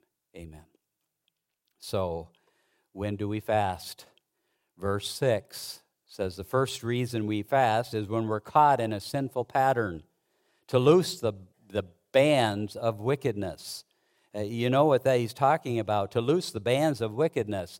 Amen so when do we fast verse six says the first reason we fast is when we're caught in a sinful pattern to loose the, the bands of wickedness uh, you know what that he's talking about to loose the bands of wickedness